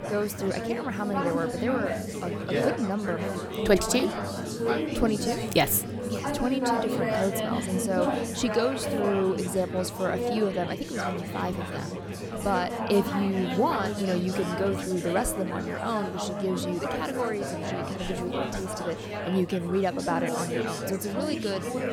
goes through i can't remember how many there were but there were a, a good number maybe 22 22 yes yes 22 different code smells and so she goes through examples for a few of them i think it was maybe five of them but if you want you know you can go through the rest of them on your own because she gives you the categories and she kind of gives you a little taste of it and you can read up about it on your own so it's a really good